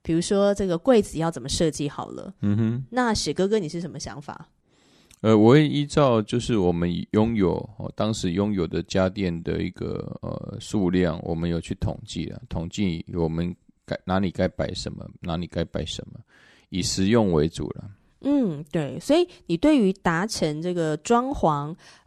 比如说这个柜子要怎么设计好了？嗯哼，那史哥哥你是什么想法？呃，我会依照就是我们拥有当时拥有的家电的一个呃数量，我们有去统计了，统计我们该哪里该摆什么，哪里该摆什么，以实用为主了。嗯，对，所以你对于达成这个装潢啊